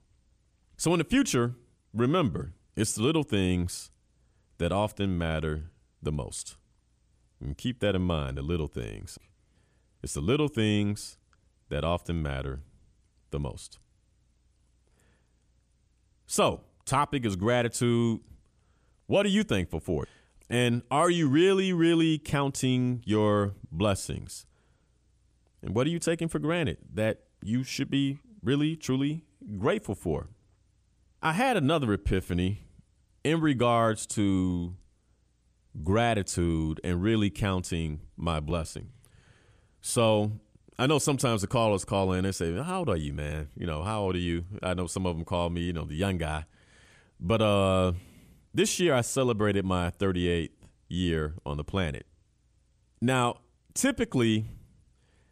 So, in the future, remember it's the little things that often matter the most. And keep that in mind the little things. It's the little things. That often matter the most, so topic is gratitude. What are you thankful for, and are you really, really counting your blessings, and what are you taking for granted that you should be really truly grateful for? I had another epiphany in regards to gratitude and really counting my blessing so I know sometimes the callers call in and say, How old are you, man? You know, how old are you? I know some of them call me, you know, the young guy. But uh, this year I celebrated my 38th year on the planet. Now, typically,